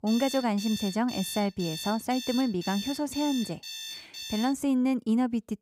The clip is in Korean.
온가족 안심세정 SRB에서 쌀뜨물 미강 효소 세안제, 밸런스 있는 이너